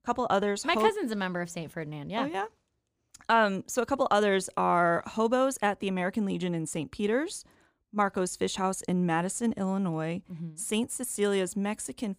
A couple others. My hob- cousin's a member of St. Ferdinand. Yeah. Oh, yeah. Um, so a couple others are Hobos at the American Legion in St. Peter's. Marco's Fish House in Madison, Illinois, mm-hmm. St. Cecilia's Mexican